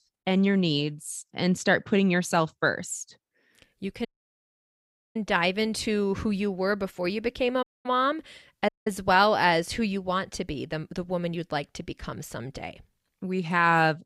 and your needs and start putting yourself first. You can dive into who you were before you became a mom, as well as who you want to be, the, the woman you'd like to become someday. We have